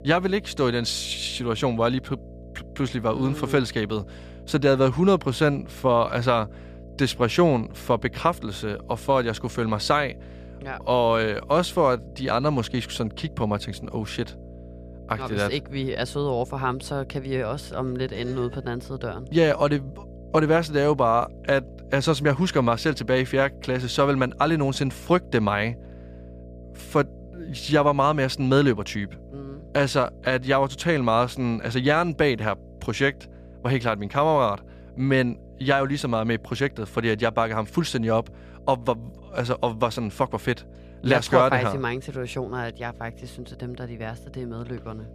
Jeg vil ikke stå i den situation, hvor jeg lige på pludselig var uden for mm. fællesskabet. Så det havde været 100% for altså, desperation, for bekræftelse og for, at jeg skulle føle mig sej. Ja. Og øh, også for, at de andre måske skulle sådan kigge på mig og tænke sådan, oh shit. hvis derat. ikke vi er søde over for ham, så kan vi også om lidt ende ude på den anden side af døren. Ja, og det, og det værste, det er jo bare, at så altså, som jeg husker mig selv tilbage i fjerde klasse, så vil man aldrig nogensinde frygte mig, for jeg var meget mere sådan medløbertype. type mm. Altså, at jeg var totalt meget sådan... Altså, hjernen bag det her projekt var helt klart min kammerat, men jeg er jo lige så meget med i projektet, fordi at jeg bakker ham fuldstændig op, og var, altså, og var sådan, fuck, hvor fedt. Lad jeg os gøre det her. Jeg tror faktisk i mange situationer, at jeg faktisk synes, at dem, der er de værste, det er medløberne.